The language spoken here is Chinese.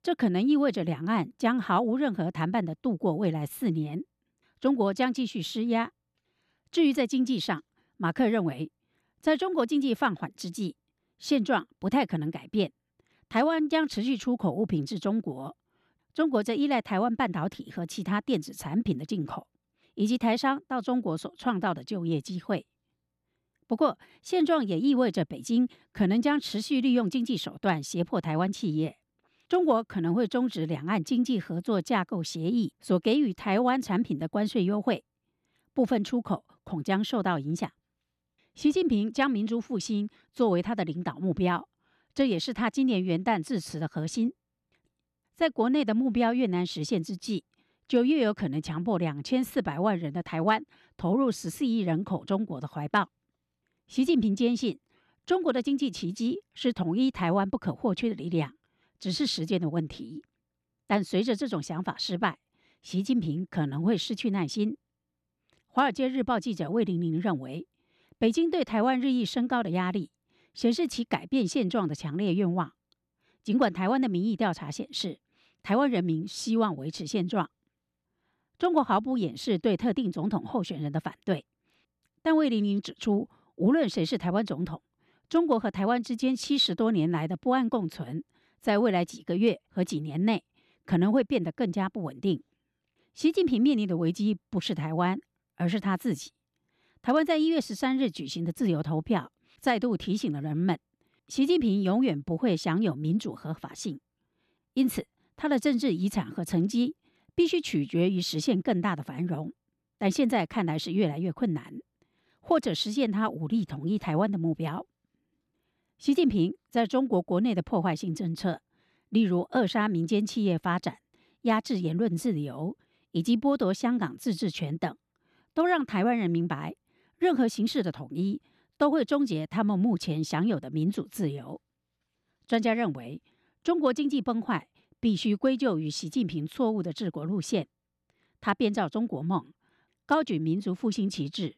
这可能意味着两岸将毫无任何谈判的度过未来四年。中国将继续施压。至于在经济上，马克认为，在中国经济放缓之际，现状不太可能改变。台湾将持续出口物品至中国，中国则依赖台湾半导体和其他电子产品的进口，以及台商到中国所创造的就业机会。不过，现状也意味着北京可能将持续利用经济手段胁迫台湾企业。中国可能会终止两岸经济合作架构协议所给予台湾产品的关税优惠，部分出口恐将受到影响。习近平将民族复兴作为他的领导目标。这也是他今年元旦致辞的核心。在国内的目标越难实现之际，就越有可能强迫两千四百万人的台湾投入十四亿人口中国的怀抱。习近平坚信，中国的经济奇迹是统一台湾不可或缺的力量，只是时间的问题。但随着这种想法失败，习近平可能会失去耐心。华尔街日报记者魏玲玲认为，北京对台湾日益升高的压力。显示其改变现状的强烈愿望。尽管台湾的民意调查显示，台湾人民希望维持现状，中国毫不掩饰对特定总统候选人的反对。但魏玲玲指出，无论谁是台湾总统，中国和台湾之间七十多年来的不安共存，在未来几个月和几年内可能会变得更加不稳定。习近平面临的危机不是台湾，而是他自己。台湾在一月十三日举行的自由投票。再度提醒了人们，习近平永远不会享有民主合法性，因此他的政治遗产和成绩必须取决于实现更大的繁荣，但现在看来是越来越困难，或者实现他武力统一台湾的目标。习近平在中国国内的破坏性政策，例如扼杀民间企业发展、压制言论自由以及剥夺香港自治权等，都让台湾人明白，任何形式的统一。都会终结他们目前享有的民主自由。专家认为，中国经济崩坏必须归咎于习近平错误的治国路线。他编造中国梦，高举民族复兴旗帜